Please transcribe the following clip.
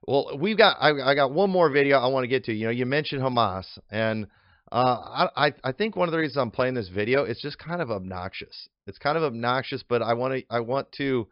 well, we've got I, I got one more video I want to get to. You know, you mentioned Hamas and. Uh I I think one of the reasons I'm playing this video is just kind of obnoxious. It's kind of obnoxious, but I want to I want to